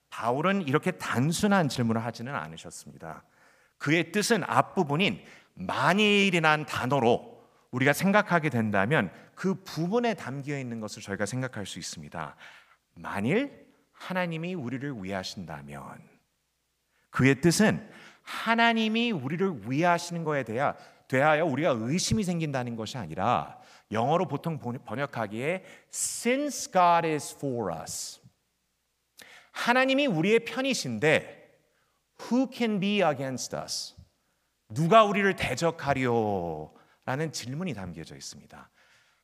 바울은 이렇게 단순한 질문을 하지는 않으셨습니다 그의 뜻은 앞부분인 만일이라는 단어로 우리가 생각하게 된다면 그 부분에 담겨 있는 것을 저희가 생각할 수 있습니다 만일 하나님이 우리를 위하신다면 그의 뜻은 하나님이 우리를 위하시는 것에 대하여 우리가 의심이 생긴다는 것이 아니라 영어로 보통 번역하기에 Since God is for us 하나님이 우리의 편이신데 who can be against us 누가 우리를 대적하리요라는 질문이 담겨져 있습니다.